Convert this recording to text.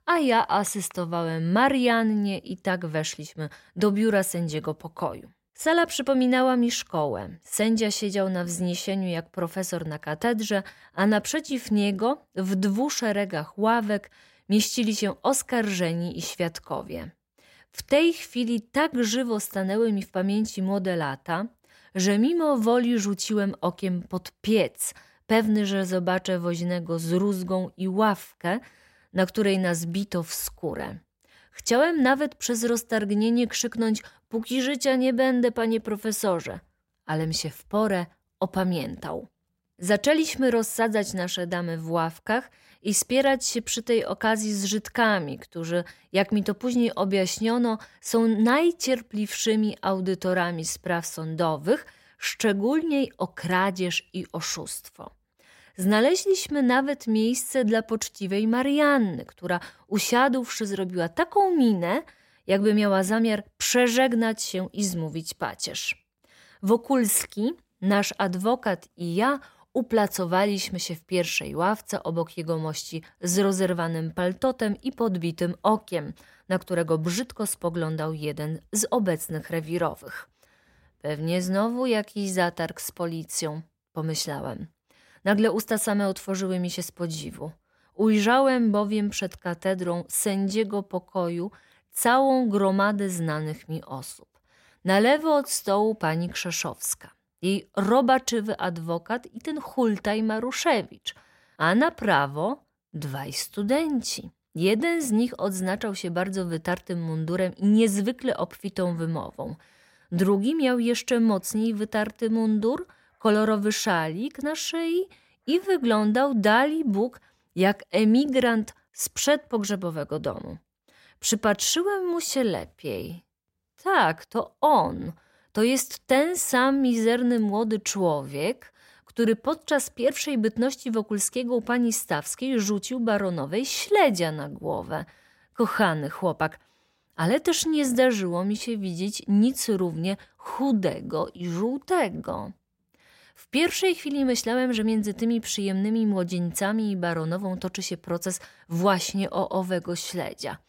a ja asystowałem Mariannie i tak weszliśmy do biura sędziego pokoju. Sala przypominała mi szkołę. Sędzia siedział na wzniesieniu jak profesor na katedrze, a naprzeciw niego w dwóch szeregach ławek mieścili się oskarżeni i świadkowie. W tej chwili tak żywo stanęły mi w pamięci młode lata, że mimo woli rzuciłem okiem pod piec, pewny, że zobaczę woźnego z rózgą i ławkę, na której nas bito w skórę. Chciałem nawet przez roztargnienie krzyknąć Póki życia nie będę, panie profesorze, ale mi się w porę opamiętał. Zaczęliśmy rozsadzać nasze damy w ławkach i spierać się przy tej okazji z Żydkami, którzy, jak mi to później objaśniono, są najcierpliwszymi audytorami spraw sądowych, szczególnie o kradzież i oszustwo. Znaleźliśmy nawet miejsce dla poczciwej Marianny, która usiadłszy, zrobiła taką minę, jakby miała zamiar przeżegnać się i zmówić pacierz. Wokulski, nasz adwokat i ja. Uplacowaliśmy się w pierwszej ławce obok jegomości z rozerwanym paltotem i podbitym okiem, na którego brzydko spoglądał jeden z obecnych rewirowych. Pewnie znowu jakiś zatarg z policją, pomyślałem. Nagle usta same otworzyły mi się z podziwu. Ujrzałem bowiem przed katedrą sędziego pokoju całą gromadę znanych mi osób. Na lewo od stołu pani Krzeszowska. Jej robaczywy adwokat i ten hultaj Maruszewicz, a na prawo dwaj studenci. Jeden z nich odznaczał się bardzo wytartym mundurem i niezwykle obfitą wymową. Drugi miał jeszcze mocniej wytarty mundur, kolorowy szalik na szyi i wyglądał, dali Bóg, jak emigrant z przedpogrzebowego domu. Przypatrzyłem mu się lepiej. Tak, to on. To jest ten sam mizerny młody człowiek, który podczas pierwszej bytności Wokulskiego u pani Stawskiej rzucił baronowej śledzia na głowę. Kochany chłopak, ale też nie zdarzyło mi się widzieć nic równie chudego i żółtego. W pierwszej chwili myślałem, że między tymi przyjemnymi młodzieńcami i baronową toczy się proces właśnie o owego śledzia.